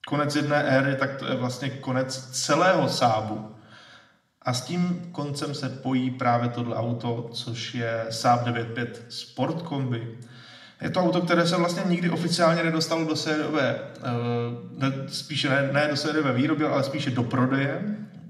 konec jedné éry, tak to je vlastně konec celého sábu. A s tím koncem se pojí právě tohle auto, což je Saab 9.5 Sport Kombi. Je to auto, které se vlastně nikdy oficiálně nedostalo do sériové spíše ne, ne do sériové výroby, ale spíše do prodeje.